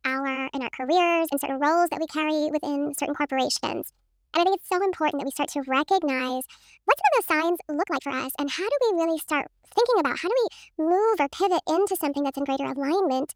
our in our careers and certain roles that we carry within certain corporations. And I think it's so important that we start to recognize. What some of those signs look like for us, and how do we really start thinking about how do we move or pivot into something that's in greater alignment